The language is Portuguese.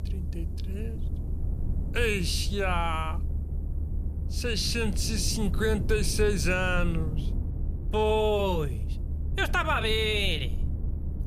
menos 33... já 656 anos. Pois! Eu estava a ver!